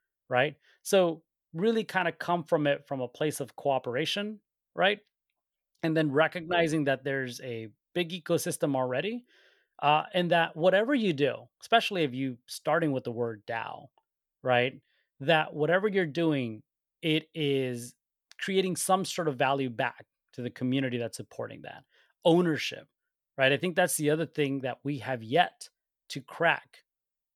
right so Really, kind of come from it from a place of cooperation, right? And then recognizing that there's a big ecosystem already, uh, and that whatever you do, especially if you starting with the word DAO, right? That whatever you're doing, it is creating some sort of value back to the community that's supporting that ownership, right? I think that's the other thing that we have yet to crack